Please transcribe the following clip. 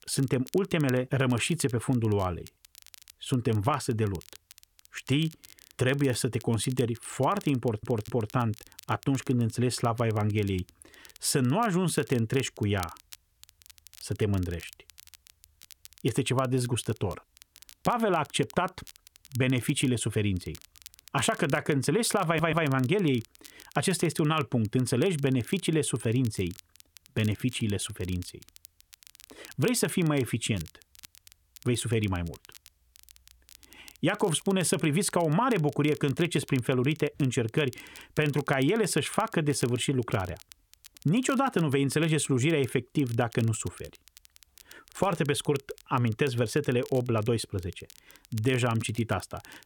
Suntem ultimele rămășițe pe fundul oalei. Suntem vase de lut. Știi, trebuie să te consideri foarte important atunci când înțelegi slava Evangheliei. Să nu ajungi să te întrești cu ea. Să te mândrești. Este ceva dezgustător. Pavel a acceptat beneficiile suferinței. Așa că dacă înțelegi slava Evangheliei, acesta este un alt punct. Înțelegi beneficiile suferinței. Beneficiile suferinței. Vrei să fii mai eficient? Vei suferi mai mult. Iacov spune să priviți ca o mare bucurie când treceți prin felurite încercări pentru ca ele să-și facă de lucrarea. Niciodată nu vei înțelege slujirea efectiv dacă nu suferi. Foarte pe scurt, amintesc versetele 8 la 12. Deja am citit asta.